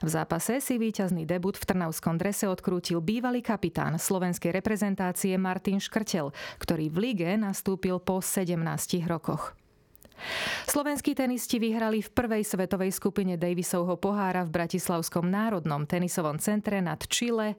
V zápase si víťazný debut v Trnavskom drese odkrútil bývalý kapitán slovenskej reprezentácie Martin Škrtel, ktorý v Lige nastúpil po 17 rokoch. Slovenskí tenisti vyhrali v prvej svetovej skupine Davisovho pohára v Bratislavskom národnom tenisovom centre nad Chile